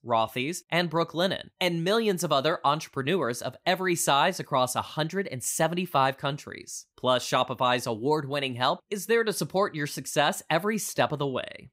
Rothy's, and Brooklinen, and millions of other entrepreneurs of every size across 175 countries. Plus, Shopify's award-winning help is there to support your success every step of the way.